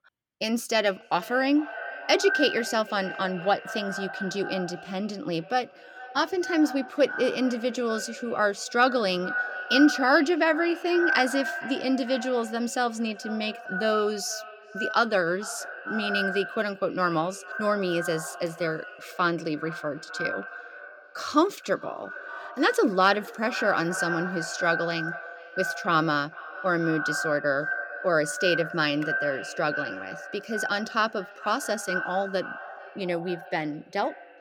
Instead of offering, educate yourself on on what things you can do independently. But oftentimes we put individuals who are struggling in charge of everything as if the individuals themselves need to make those the others, meaning the quote unquote normals, normies as, as they're fondly referred to, comfortable. And that's a lot of pressure on someone who's struggling with trauma or a mood disorder or a state of mind that they're struggling with because on top of processing all that you know we've been dealt